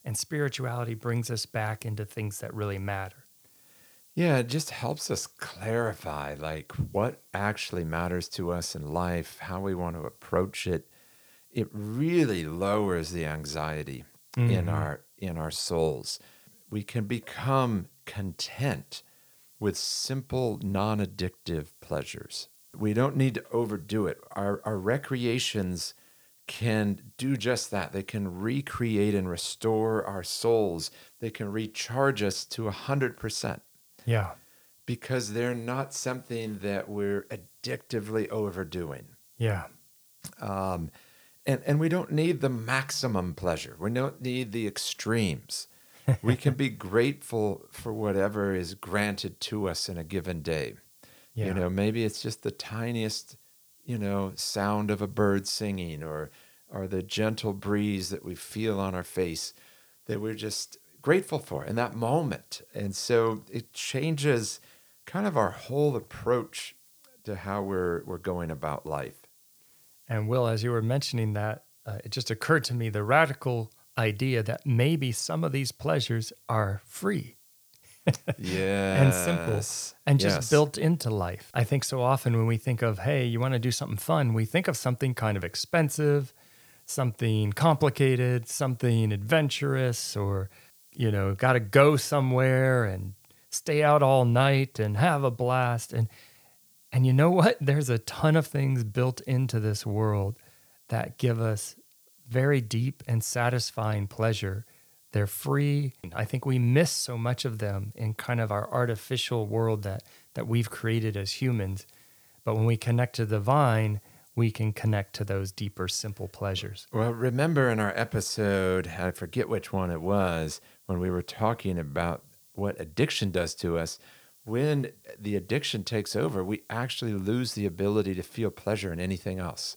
and spirituality brings us back into things that really matter yeah it just helps us clarify like what actually matters to us in life how we want to approach it it really lowers the anxiety mm-hmm. in our in our souls we can become content with simple non-addictive pleasures we don't need to overdo it our, our recreations can do just that they can recreate and restore our souls they can recharge us to a hundred percent yeah because they're not something that we're addictively overdoing yeah um and and we don't need the maximum pleasure we don't need the extremes we can be grateful for whatever is granted to us in a given day yeah. you know maybe it's just the tiniest you know sound of a bird singing or, or the gentle breeze that we feel on our face that we're just grateful for in that moment and so it changes kind of our whole approach to how we're, we're going about life and will as you were mentioning that uh, it just occurred to me the radical idea that maybe some of these pleasures are free yeah. And simple. And just yes. built into life. I think so often when we think of, hey, you want to do something fun, we think of something kind of expensive, something complicated, something adventurous, or, you know, got to go somewhere and stay out all night and have a blast. And, and you know what? There's a ton of things built into this world that give us very deep and satisfying pleasure. They're free. I think we miss so much of them in kind of our artificial world that that we've created as humans. But when we connect to the vine, we can connect to those deeper, simple pleasures. Well, remember in our episode—I forget which one it was—when we were talking about what addiction does to us. When the addiction takes over, we actually lose the ability to feel pleasure in anything else.